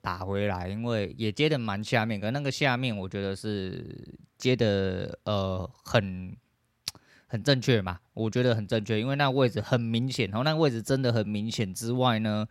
打回来，因为也接的蛮下面，可那个下面我觉得是接的呃很。很正确嘛，我觉得很正确，因为那個位置很明显，然后那个位置真的很明显之外呢